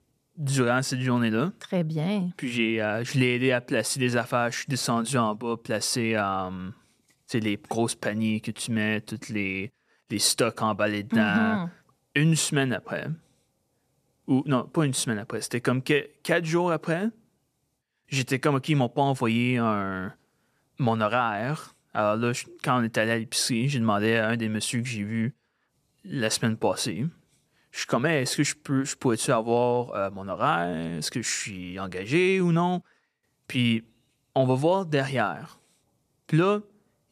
durant cette journée-là. Très bien. Puis, j'ai, euh, je l'ai aidé à placer les affaires. Je suis descendu en bas, placer euh, les grosses paniers que tu mets, tous les, les stocks emballés dedans. Mm-hmm. Une semaine après, ou non, pas une semaine après, c'était comme que quatre jours après, j'étais comme okay, « qui ils m'ont pas envoyé un, mon horaire. » Alors là, quand on est allé à l'épicerie, j'ai demandé à un des messieurs que j'ai vu la semaine passée. Je suis comme, hey, est-ce que je peux, je pourrais-tu avoir euh, mon horaire Est-ce que je suis engagé ou non Puis on va voir derrière. Puis là,